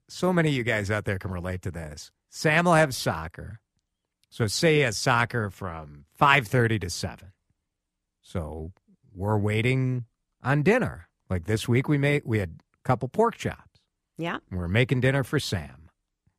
so many of you guys out there can relate to this. Sam will have soccer. So say he has soccer from five thirty to seven. So we're waiting on dinner. Like this week we made we had a couple pork chops. Yeah. We we're making dinner for Sam